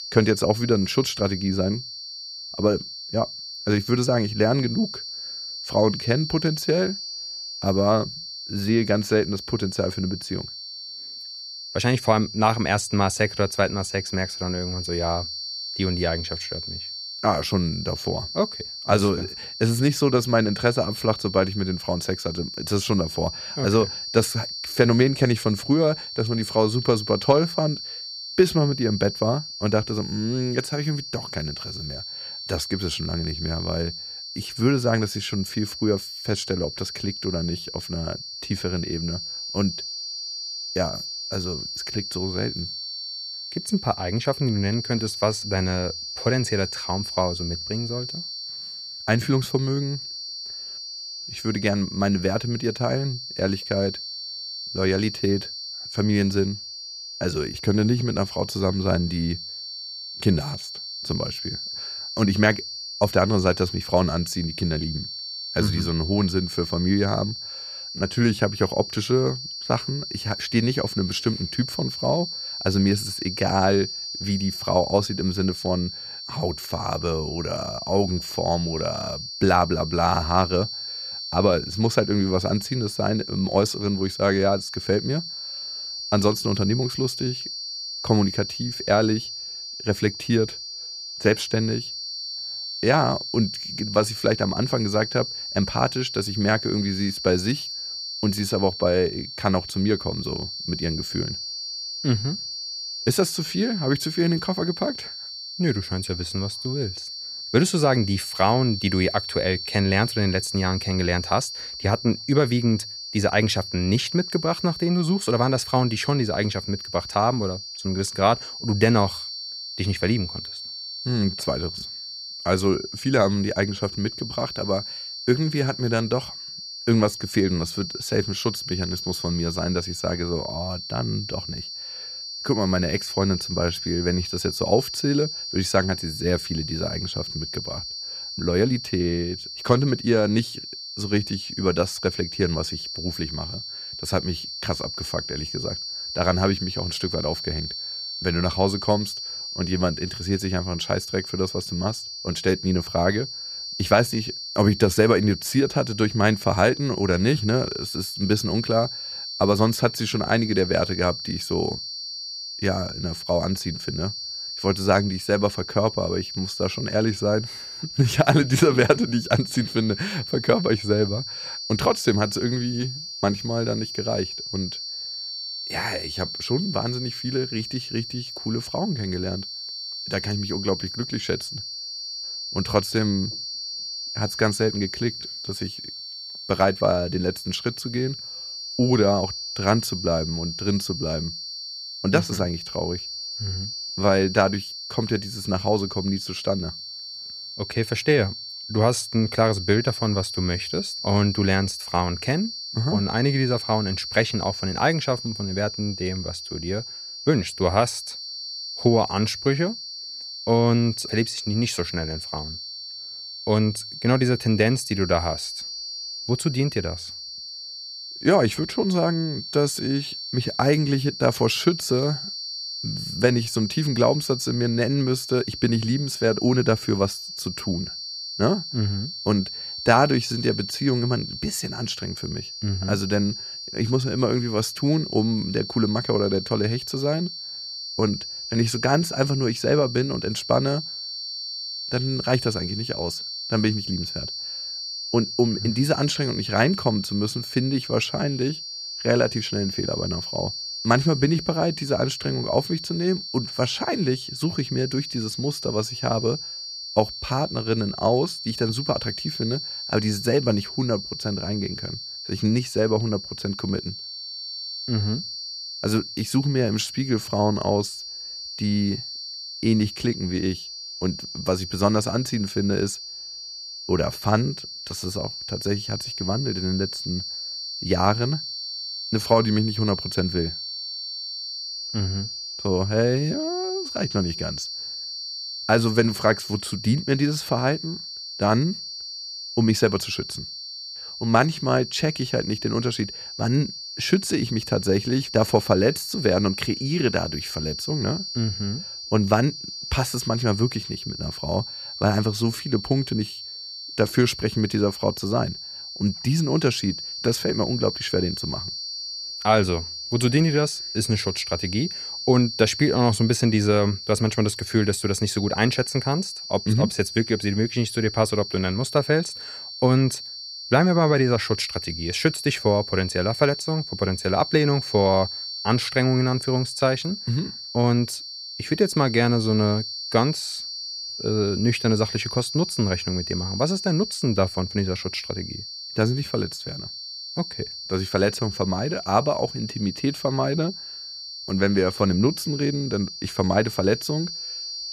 Könnte jetzt auch wieder eine Schutzstrategie sein. Aber ja, also ich würde sagen, ich lerne genug Frauen kennen potenziell, aber sehe ganz selten das Potenzial für eine Beziehung. Wahrscheinlich vor allem nach dem ersten Mal Sex oder zweiten Mal Sex merkst du dann irgendwann so, ja, die und die Eigenschaft stört mich. Ah, schon davor. Okay. Also ja. es ist nicht so, dass mein Interesse abflacht, sobald ich mit den Frauen Sex hatte. Das ist schon davor. Okay. Also das Phänomen kenne ich von früher, dass man die Frau super, super toll fand. Bis man mit ihr im Bett war und dachte so, jetzt habe ich irgendwie doch kein Interesse mehr. Das gibt es schon lange nicht mehr, weil ich würde sagen, dass ich schon viel früher feststelle, ob das klickt oder nicht auf einer tieferen Ebene. Und ja, also es klickt so selten. Gibt es ein paar Eigenschaften, die du nennen könntest, was deine potenzielle Traumfrau so also mitbringen sollte? Einfühlungsvermögen. Ich würde gerne meine Werte mit ihr teilen: Ehrlichkeit, Loyalität, Familiensinn. Also ich könnte nicht mit einer Frau zusammen sein, die Kinder hasst zum Beispiel. Und ich merke auf der anderen Seite, dass mich Frauen anziehen, die Kinder lieben. Also mhm. die so einen hohen Sinn für Familie haben. Natürlich habe ich auch optische Sachen. Ich stehe nicht auf einen bestimmten Typ von Frau. Also mir ist es egal, wie die Frau aussieht im Sinne von Hautfarbe oder Augenform oder bla bla bla Haare. Aber es muss halt irgendwie was Anziehendes sein im Äußeren, wo ich sage, ja das gefällt mir. Ansonsten unternehmungslustig, kommunikativ, ehrlich, reflektiert, selbstständig. Ja, und was ich vielleicht am Anfang gesagt habe, empathisch, dass ich merke, irgendwie sie ist bei sich und sie ist aber auch bei, kann auch zu mir kommen, so mit ihren Gefühlen. Mhm. Ist das zu viel? Habe ich zu viel in den Koffer gepackt? Nö, nee, du scheinst ja wissen, was du willst. Würdest du sagen, die Frauen, die du hier aktuell kennenlernt oder in den letzten Jahren kennengelernt hast, die hatten überwiegend. Diese Eigenschaften nicht mitgebracht, nach denen du suchst? Oder waren das Frauen, die schon diese Eigenschaften mitgebracht haben oder zu einem gewissen Grad und du dennoch dich nicht verlieben konntest? Hm, zweiteres. Also, viele haben die Eigenschaften mitgebracht, aber irgendwie hat mir dann doch irgendwas gefehlt und das wird safe ein Schutzmechanismus von mir sein, dass ich sage, so, oh, dann doch nicht. Guck mal, meine Ex-Freundin zum Beispiel, wenn ich das jetzt so aufzähle, würde ich sagen, hat sie sehr viele dieser Eigenschaften mitgebracht. Loyalität. Ich konnte mit ihr nicht so richtig über das reflektieren, was ich beruflich mache, das hat mich krass abgefuckt ehrlich gesagt. Daran habe ich mich auch ein Stück weit aufgehängt. Wenn du nach Hause kommst und jemand interessiert sich einfach ein Scheißdreck für das, was du machst und stellt nie eine Frage, ich weiß nicht, ob ich das selber induziert hatte durch mein Verhalten oder nicht, ne, es ist ein bisschen unklar, aber sonst hat sie schon einige der Werte gehabt, die ich so ja in einer Frau anziehen finde. Ich wollte sagen, die ich selber verkörper, aber ich muss da schon ehrlich sein. nicht alle dieser Werte, die ich anziehen finde, verkörper ich selber. Und trotzdem hat es irgendwie manchmal dann nicht gereicht. Und ja, ich habe schon wahnsinnig viele richtig, richtig coole Frauen kennengelernt. Da kann ich mich unglaublich glücklich schätzen. Und trotzdem hat es ganz selten geklickt, dass ich bereit war, den letzten Schritt zu gehen oder auch dran zu bleiben und drin zu bleiben. Und das mhm. ist eigentlich traurig. Mhm. Weil dadurch kommt ja dieses Nachhausekommen nicht zustande. Okay, verstehe. Du hast ein klares Bild davon, was du möchtest. Und du lernst Frauen kennen. Mhm. Und einige dieser Frauen entsprechen auch von den Eigenschaften, von den Werten, dem, was du dir wünschst. Du hast hohe Ansprüche und erlebst dich nicht so schnell in Frauen. Und genau diese Tendenz, die du da hast, wozu dient dir das? Ja, ich würde schon sagen, dass ich mich eigentlich davor schütze, wenn ich so einen tiefen Glaubenssatz in mir nennen müsste, ich bin nicht liebenswert ohne dafür was zu tun. Ne? Mhm. Und dadurch sind ja Beziehungen immer ein bisschen anstrengend für mich. Mhm. Also denn ich muss ja immer irgendwie was tun, um der coole Macker oder der tolle Hecht zu sein. Und wenn ich so ganz einfach nur ich selber bin und entspanne, dann reicht das eigentlich nicht aus. Dann bin ich nicht liebenswert. Und um mhm. in diese Anstrengung nicht reinkommen zu müssen, finde ich wahrscheinlich relativ schnell einen Fehler bei einer Frau. Manchmal bin ich bereit, diese Anstrengung auf mich zu nehmen und wahrscheinlich suche ich mir durch dieses Muster, was ich habe, auch Partnerinnen aus, die ich dann super attraktiv finde, aber die selber nicht 100% reingehen können, dass ich nicht selber 100% committen. Mhm. Also ich suche mir im Spiegel Frauen aus, die ähnlich eh klicken wie ich. Und was ich besonders anziehend finde ist, oder fand, das ist auch tatsächlich, hat sich gewandelt in den letzten Jahren, eine Frau, die mich nicht 100% will. Mhm. So, hey, das reicht noch nicht ganz. Also, wenn du fragst, wozu dient mir dieses Verhalten, dann, um mich selber zu schützen. Und manchmal checke ich halt nicht den Unterschied, wann schütze ich mich tatsächlich davor verletzt zu werden und kreiere dadurch Verletzungen. Ne? Mhm. Und wann passt es manchmal wirklich nicht mit einer Frau, weil einfach so viele Punkte nicht dafür sprechen, mit dieser Frau zu sein. Und diesen Unterschied, das fällt mir unglaublich schwer, den zu machen. Also. Wozu so dient dir das? Ist eine Schutzstrategie. Und da spielt auch noch so ein bisschen diese, du hast manchmal das Gefühl, dass du das nicht so gut einschätzen kannst, ob es mhm. jetzt wirklich, ob sie wirklich nicht zu dir passt oder ob du in dein Muster fällst. Und bleiben wir mal bei dieser Schutzstrategie. Es schützt dich vor potenzieller Verletzung, vor potenzieller Ablehnung, vor Anstrengungen in Anführungszeichen. Mhm. Und ich würde jetzt mal gerne so eine ganz äh, nüchterne, sachliche Kosten-Nutzen-Rechnung mit dir machen. Was ist der Nutzen davon von dieser Schutzstrategie? Dass ich nicht verletzt werde. Okay, dass ich Verletzungen vermeide, aber auch Intimität vermeide. Und wenn wir von dem Nutzen reden, dann ich vermeide Verletzungen,